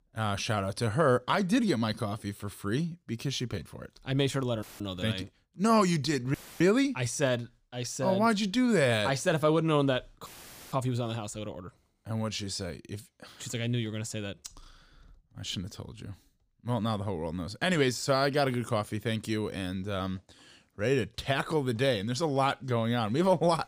Uh, shout out to her. I did get my coffee for free because she paid for it. I made sure to let her know that. I, you. No, you did really. I said, I said, oh, why'd you do that? I said, if I wouldn't known that coffee was on the house, I would order. And what'd she say? If she's like, I knew you were gonna say that. I shouldn't have told you well, now the whole world knows. anyways, so i got a good coffee. thank you. and um, ready to tackle the day. and there's a lot going on. we have a lot.